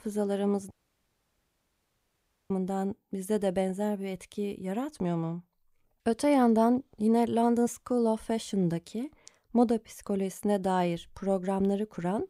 bakımından bizde de benzer bir etki yaratmıyor mu? Öte yandan yine London School of Fashion'daki moda psikolojisine dair programları kuran,